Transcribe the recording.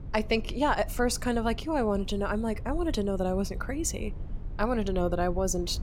I think, yeah, at first, kind of like you, I wanted to know. I'm like, I wanted to know that I wasn't crazy. I wanted to know that I wasn't